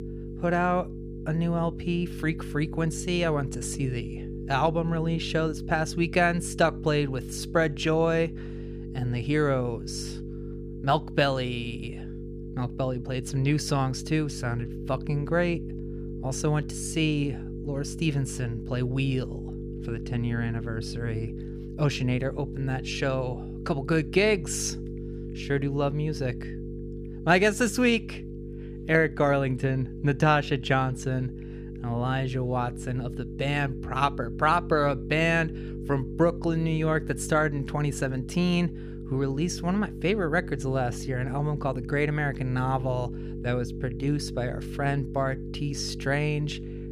put out a new LP, Freak Frequency. I went to see the album release show this past weekend. Stuck played with Spread Joy and the Heroes, Milk Belly. Malk Belly played some new songs too. Sounded fucking great. Also went to see Laura Stevenson play Wheel for the ten year anniversary. Oceanator opened that show. A couple good gigs. Sure do love music. My guess this week: Eric Garlington, Natasha Johnson, and Elijah Watson of the band Proper. Proper a band from Brooklyn, New York that started in 2017 who Released one of my favorite records last year, an album called The Great American Novel that was produced by our friend Bart T. Strange.